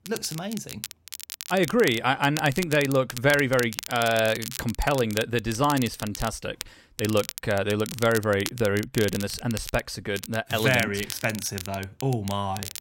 looks amazing. I agree, and I think they look very, very uh, compelling. That the design is fantastic. They look, uh, they look very, very, very good, and the and the specs are good. They're very expensive, though. Oh my.